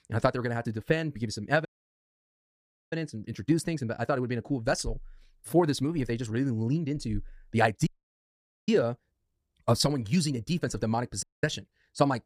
and I thought they were gonna have to defend, give you some evidence and introduce things, and I thought it would have been a cool vessel for this movie if they just really leaned into the idea of someone using a defense of demonic possession. So I'm like,